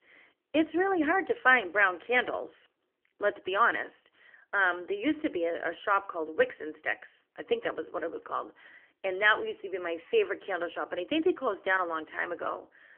it's really hard to find brown candles. Let's be honest. Um, there used to be a, a shop called Wicks and Sticks. I think that was what it was called. And that used to be my favorite candle shop. And I think they closed down a long time ago,